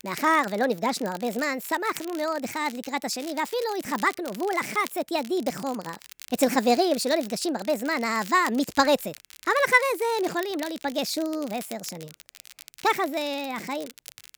מאחר ולא נפגשנו הרבה זמן, שמחנו מאוד אחד לקראת השני, ואפילו התחבקנו, והוא לחץ את ידי בחום רב. אצל חברים שלא נפגשים הרבה זמן, האהבה מתפרצת. אבל אחרי זה הם יכולים לא להיפגש שוב עשר שנים. ככה זה החיים.